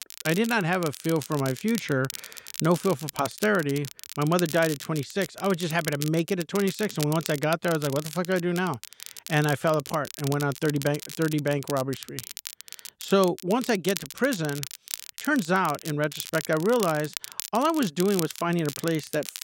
I did not have a feel for my future, no feel for posterity. My mother died at twenty six. I was just happy to make it at twenty six, and once I got there, I was like, what the fuck do I do now? And I fell apart and went on thirty bank, thirty bank robbery spree. So once I get to prison. Turns out, in retrospect, I realized all I was doing was finding a place that